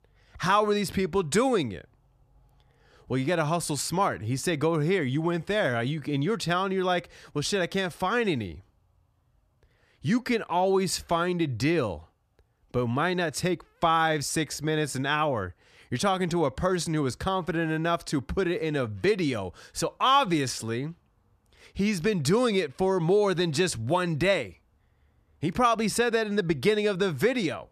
how are these people doing it well, you gotta hustle smart. He said, go here. You went there. You, in your town, you're like, well, shit, I can't find any. You can always find a deal, but it might not take five, six minutes, an hour. You're talking to a person who is confident enough to put it in a video. So obviously, he's been doing it for more than just one day. He probably said that in the beginning of the video.